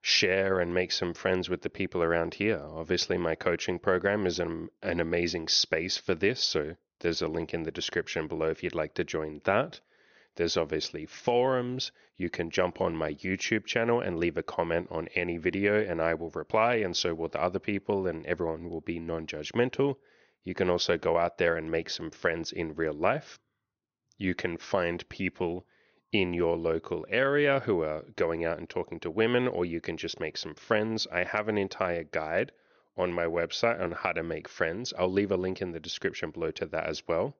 share and make some friends with the people around here. Obviously, my coaching program is an, an amazing space for this. So there's a link in the description below if you'd like to join that. There's obviously forums. You can jump on my YouTube channel and leave a comment on any video, and I will reply. And so will the other people, and everyone will be non judgmental. You can also go out there and make some friends in real life. You can find people in your local area who are going out and talking to women, or you can just make some friends. I have an entire guide on my website on how to make friends. I'll leave a link in the description below to that as well.